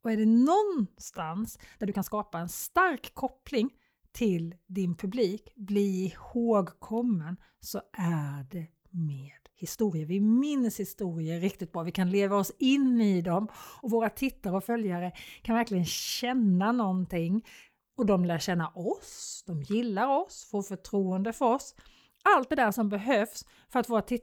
Och är det någonstans där du kan skapa en stark koppling till din publik, bli ihågkommen, så är det med historier. Vi minns historier riktigt bra. Vi kan leva oss in i dem och våra tittare och följare kan verkligen känna någonting. Och de lär känna oss, de gillar oss, får förtroende för oss. Allt det där som behövs för att våra